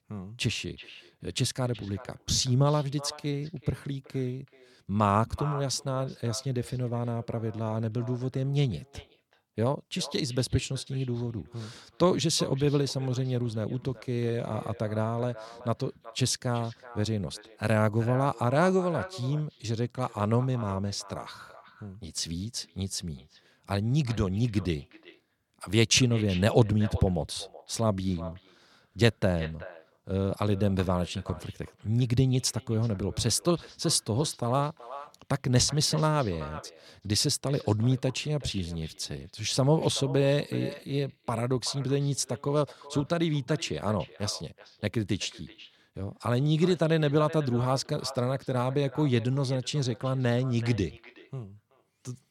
Hmm. Češi, Česká republika přijímala vždycky uprchlíky, má k tomu jasná, jasně definována pravidla a nebyl důvod je měnit. Jo? Čistě i z bezpečnostních důvodů. Hmm. To, že se objevily samozřejmě různé útoky a, a tak dále, na to česká veřejnost reagovala a reagovala tím, že řekla ano, my máme strach. Hmm. Nic víc, nic mí. Ale nikdo nikdy a většinově neodmít pomoc slabým, dětem a lidem ve válečných konfliktech. Nikdy nic takového nebylo. Přesto se z toho stala tak nesmyslná věc, kdy se stali odmítači a příznivci, což samo o sobě je paradoxní, protože nic takového. Jsou tady vítači, ano, jasně, nekritičtí. Jo? Ale nikdy tady nebyla ta druhá strana, která by jako jednoznačně řekla ne, nikdy. Hmm. the